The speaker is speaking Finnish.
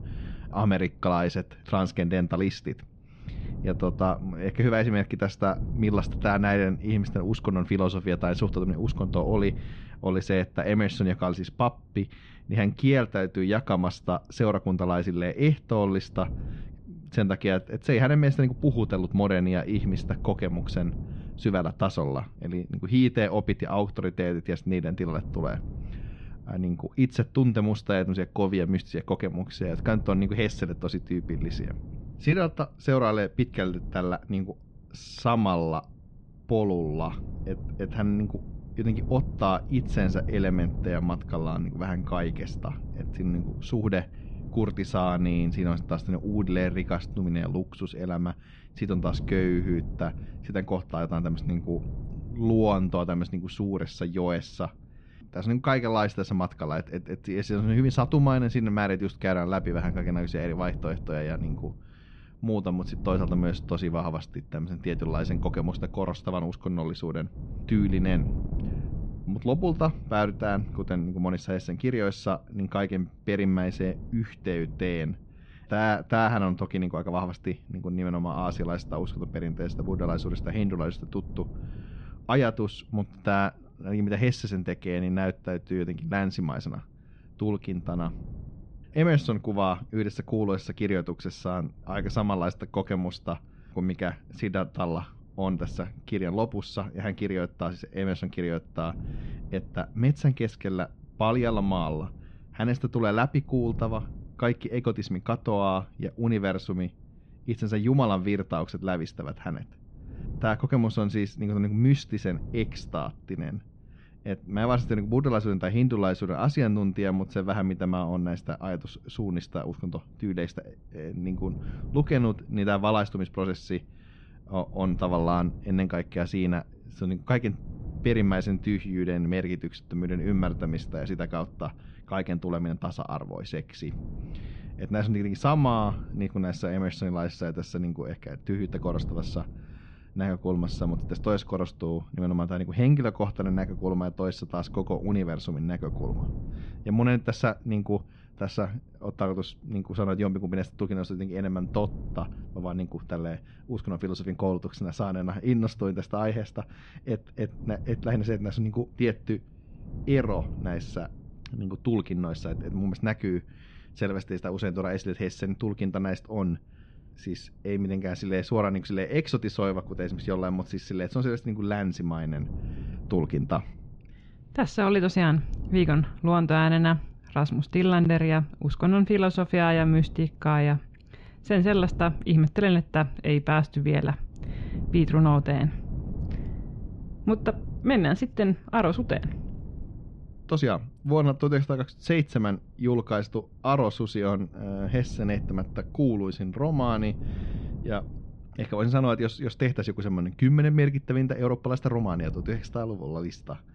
amerikkalaiset transgendentalistit. Ja tota, ehkä hyvä esimerkki tästä, millaista tää näiden ihmisten uskonnon filosofia tai suhtautuminen uskonto oli, oli se, että Emerson, joka oli siis pappi, niin hän kieltäytyi jakamasta seurakuntalaisille ehtoollista, sen takia, että, se ei hänen mielestään puhutellut modernia ihmistä kokemuksen syvällä tasolla. Eli niin opit ja auktoriteetit ja niiden tilalle tulee itse tuntemusta ja kovia mystisiä kokemuksia, jotka on niin tosi tyypillisiä. Sirjalta seuraalle pitkälti tällä niin kuin samalla polulla, että et hän niin kuin jotenkin ottaa itsensä elementtejä matkallaan niin vähän kaikesta. Että niin suhde kurtisaaniin, siinä on sitten taas tämmöinen uudelleen rikastuminen ja luksuselämä, sitten on taas köyhyyttä, sitten kohtaa jotain tämmöistä niinku luontoa tämmöisessä niinku suuressa joessa. Tässä on niinku kaikenlaista tässä matkalla, että et, et, se on hyvin satumainen sinne määrin, että just käydään läpi vähän kaikenlaisia eri vaihtoehtoja ja niinku muuta, mutta sitten toisaalta myös tosi vahvasti tämmöisen tietynlaisen kokemusta korostavan uskonnollisuuden tyylinen, mutta lopulta päädytään, kuten niinku monissa Hessen kirjoissa, niin kaiken perimmäiseen yhteyteen. Tää, tämähän on toki niinku aika vahvasti niinku nimenomaan nimenomaan aasialaisesta uskontoperinteestä, buddhalaisuudesta, hindulaisuudesta tuttu ajatus, mutta tämä mitä Hesse sen tekee, niin näyttäytyy jotenkin länsimaisena tulkintana. Emerson kuvaa yhdessä kuuluessa kirjoituksessaan aika samanlaista kokemusta kuin mikä datalla on tässä kirjan lopussa. Ja hän kirjoittaa, siis Emerson kirjoittaa, että metsän keskellä paljalla maalla hänestä tulee läpikuultava, kaikki egotismi katoaa ja universumi, itsensä Jumalan virtaukset lävistävät hänet. Tämä kokemus on siis niin kuin, niin kuin mystisen ekstaattinen. Mä en varsinaisesti niin buddhalaisuuden tai hindulaisuuden asiantuntija, mutta se vähän mitä mä oon näistä ajatussuunnista ja uskontotyydeistä niin kuin lukenut, niin tämä valaistumisprosessi on tavallaan ennen kaikkea siinä, se on niin kuin kaiken perimmäisen tyhjyyden, merkityksettömyyden ymmärtämistä ja sitä kautta kaiken tuleminen tasa-arvoiseksi. Et näissä on tietenkin samaa, niin kuin näissä Emersonilaisissa ja tässä niin kuin ehkä tyhjyyttä korostavassa näkökulmassa, mutta tässä toisessa korostuu nimenomaan tämä henkilökohtainen näkökulma ja toisessa taas koko universumin näkökulma. Ja mun ei nyt tässä, niin kuin, tässä, on tässä tarkoitus niin sanoa, että jompikumpi näistä tulkinnoista on jotenkin enemmän totta. Mä vaan niin kuin, uskonnonfilosofin uskonnon filosofin koulutuksena saaneena innostuin tästä aiheesta. Et, et, et lähinnä se, että näissä on niin kuin, tietty ero näissä niin tulkinnoissa. Että et mun mielestä näkyy selvästi sitä usein tuoda esille, että Hessen tulkinta näistä on siis ei mitenkään suoraan niin kuin eksotisoiva, kuten esimerkiksi jollain, mutta siis silleen, että se on niin länsimainen tulkinta. Tässä oli tosiaan viikon luontoäänenä Rasmus Tillander ja uskonnon filosofiaa ja mystiikkaa. Ja sen sellaista ihmettelen, että ei päästy vielä viitrunouteen. Mutta mennään sitten Arosuteen. Tosiaan, vuonna 1927 julkaistu Arosusi on äh, kuuluisin romaani. Ja ehkä voisin sanoa, että jos, jos tehtäisiin joku semmoinen kymmenen merkittävintä eurooppalaista romaania 1900-luvulla lista,